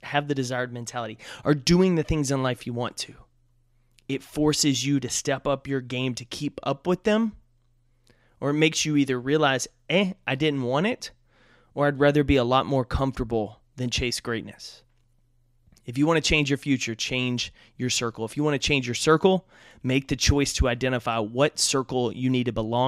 have the desired mentality, are doing the things in life you want to. It forces you to step up your game to keep up with them, or it makes you either realize, eh, I didn't want it, or I'd rather be a lot more comfortable than chase greatness. If you want to change your future, change your circle. If you want to change your circle, make the choice to identify what circle you need to